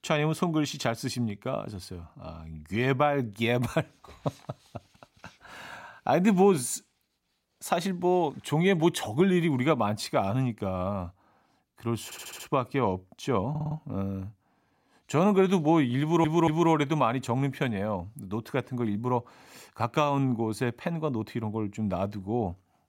아니면 손글씨 잘 쓰십니까? 아셨어요. 아, 외발 개발 아이들 뭐 사실 뭐 종이에 뭐 적을 일이 우리가 많지가 않으니까 그럴 수밖에 없죠. 어, 저는 그래도 뭐 일부러 라도 많이 적는 편이에요. 노트 같은 걸 일부러 가까운 곳에 펜과 노트 이런 걸좀 놔두고